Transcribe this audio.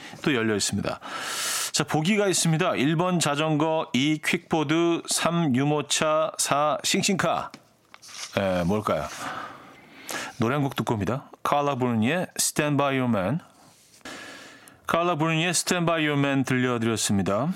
또 열려 있습니다. 자, 보기가 있습니다. 1번 자전거, 2 퀵보드, 3 유모차, 4 싱싱카. 에 뭘까요? 노래한곡 듣고 입니다칼라브르니의 'Stand by Your Man', 라브르니의 'Stand by Your Man' 들려드렸습니다.